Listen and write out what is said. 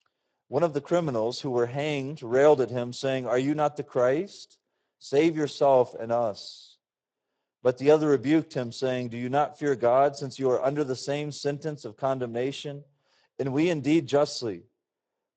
One of the criminals who were hanged railed at him, saying, Are you not the Christ? Save yourself and us. But the other rebuked him, saying, Do you not fear God, since you are under the same sentence of condemnation? And we indeed justly,